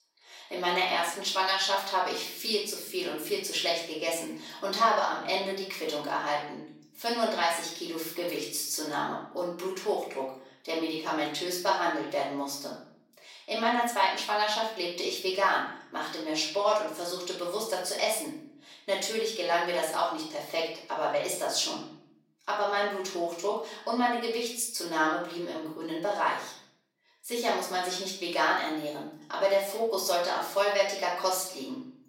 In meiner ersten Schwangerschaft habe ich viel zu viel und viel zu schlecht gegessen und habe am Ende die Quittung erhalten. 35 Kilo Gewichtszunahme und Bluthochdruck, der medikamentös behandelt werden musste. In meiner zweiten Schwangerschaft lebte ich vegan, machte mehr Sport und versuchte bewusster zu essen. Natürlich gelang mir das auch nicht perfekt, aber wer ist das schon? Aber mein Bluthochdruck und meine Gewichtszunahme blieben im grünen Bereich. Sicher muss man sich nicht vegan ernähren, aber der Fokus sollte auf vollwertiger Kost liegen